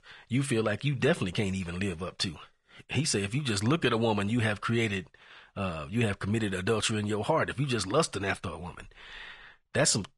you feel like you definitely can't even live up to. He say if you just look at a woman you have created, uh you have committed adultery in your heart, if you just lusting after a woman. That's